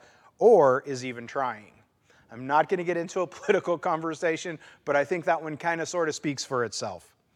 or is even trying. I'm not going to get into a political conversation, but I think that one kind of sort of speaks for itself.